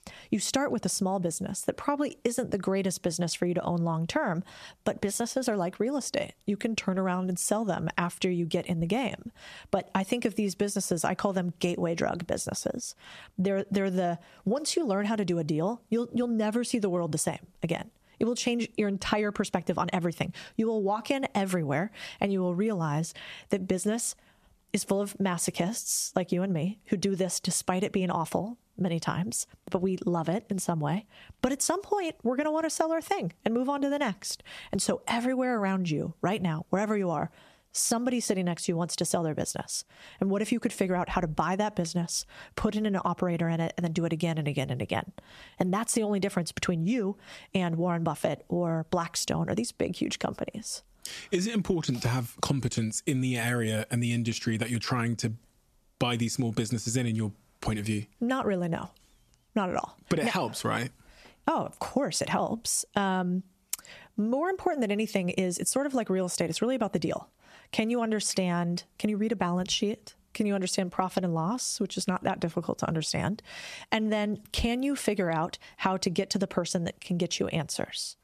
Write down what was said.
you start with a small business that probably isn't the greatest business for you to own long term. But businesses are like real estate; you can turn around and sell them after you get in the game. But I think of these businesses, I call them gateway drug businesses. They're they're the once you learn how to do a deal, you'll you'll never see the world the same again. It will change your entire perspective on everything. You will walk in everywhere and you will realize that business is full of masochists like you and me who do this despite it being awful many times, but we love it in some way. But at some point, we're going to want to sell our thing and move on to the next. And so, everywhere around you, right now, wherever you are, Somebody sitting next to you wants to sell their business. And what if you could figure out how to buy that business, put in an operator in it, and then do it again and again and again? And that's the only difference between you and Warren Buffett or Blackstone or these big, huge companies. Is it important to have competence in the area and the industry that you're trying to buy these small businesses in, in your point of view? Not really, no. Not at all. But it now, helps, right? Oh, of course it helps. Um, more important than anything is it's sort of like real estate, it's really about the deal. Can you understand? Can you read a balance sheet? Can you understand profit and loss, which is not that difficult to understand? And then can you figure out how to get to the person that can get you answers?